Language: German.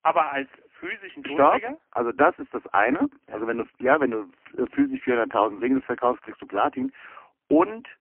Aber als physischen Träger? Also das ist das eine. Ja. Also wenn du, ja, wenn du physisch 400.000 Singles verkaufst, kriegst du Platin. Und